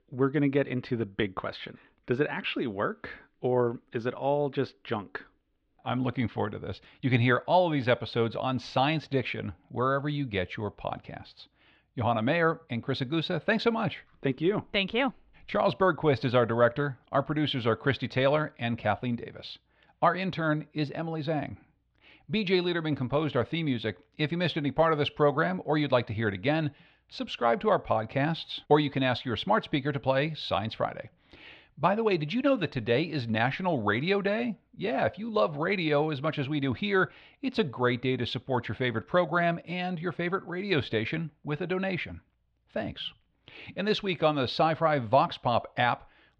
we're going to get into the big question Does it actually work? Or is it all just junk? I'm looking forward to this. You can hear all of these episodes on Science Diction wherever you get your podcasts. Johanna Mayer and Chris Agusa, thanks so much. Thank you. Thank you. Charles Bergquist is our director. Our producers are Christy Taylor and Kathleen Davis. Our intern is Emily Zhang. BJ Liederman composed our theme music. If you missed any part of this program or you'd like to hear it again, subscribe to our podcasts or you can ask your smart speaker to play Science Friday. By the way, did you know that today is National Radio Day? Yeah, if you love radio as much as we do here, it's a great day to support your favorite program and your favorite radio station with a donation. Thanks. And this week on the sci Voxpop app,